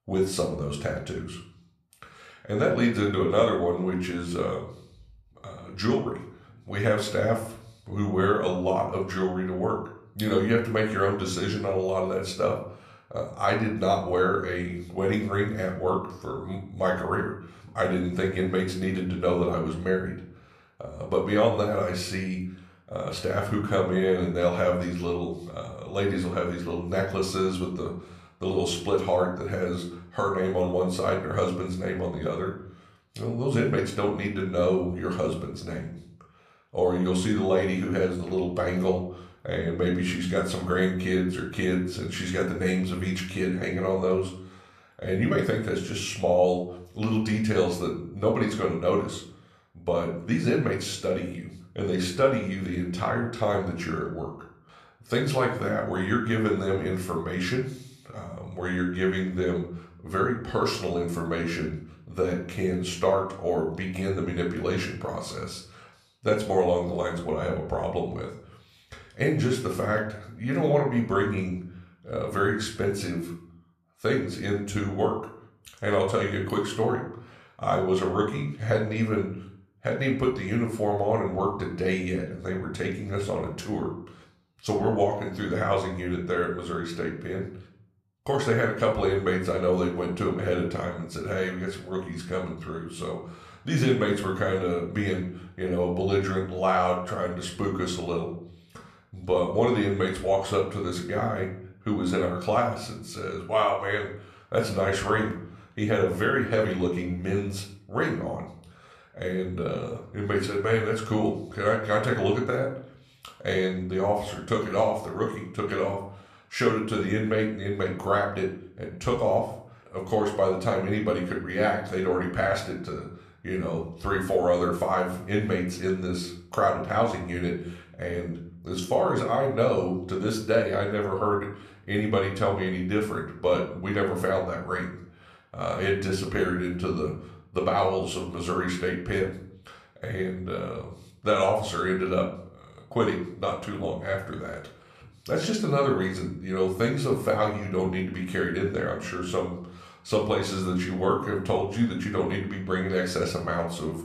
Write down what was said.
with some of those tattoos. And that leads into another one, which is um, uh, jewelry. We have staff who wear a lot of jewelry to work. You know, you have to make your own decision on a lot of that stuff. Uh, I did not wear a wedding ring at work for m- my career. I didn't think inmates needed to know that I was married. Uh, but beyond that, I see uh, staff who come in and they'll have these little, uh, ladies will have these little necklaces with the, the little split heart that has her name on one side and her husband's name on the other. Well, those inmates don't need to know your husband's name. Or you'll see the lady who has the little bangle, and maybe she's got some grandkids or kids, and she's got the names of each kid hanging on those. And you may think that's just small little details that nobody's going to notice. But these inmates study you, and they study you the entire time that you're at work. Things like that, where you're giving them information, um, where you're giving them very personal information that can start or begin the manipulation process. That's more along the lines of what I have a problem with and just the fact you don't want to be bringing uh, very expensive things into work. and I'll tell you a quick story. I was a rookie hadn't even hadn't even put the uniform on and worked a day yet and they were taking us on a tour. So we're walking through the housing unit there at Missouri State Penn. Of course they had a couple of inmates I know they'd went to them ahead of time and said, "Hey, we got some rookies coming through." So these inmates were kind of being, you know, belligerent and loud trying to spook us a little. But one of the inmates walks up to this guy who was in our class and says, "Wow, man, that's a nice ring." He had a very heavy-looking men's ring on. And uh inmate said, "Man, that's cool. Can I can I take a look at that?" And the officer took it off the rookie, took it off. Showed it to the inmate and the inmate grabbed it and took off. Of course, by the time anybody could react, they'd already passed it to, you know, three, four other five inmates in this crowded housing unit. And as far as I know to this day, I never heard anybody tell me any different, but we never found that ring. Uh, it disappeared into the, the bowels of Missouri State Pen and uh that officer ended up uh, quitting not too long after that that's just another reason you know things of value don't need to be carried in there i'm sure some some places that you work have told you that you don't need to be bringing excess amounts of